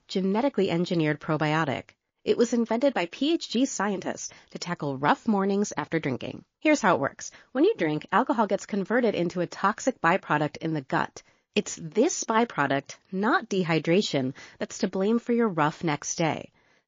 genetically engineered probiotic. It was invented by PhD scientists to tackle rough mornings after drinking. Here's how it works. When you drink, alcohol gets converted into a toxic byproduct in the gut. It's this byproduct, not dehydration, that's to blame for your rough next day.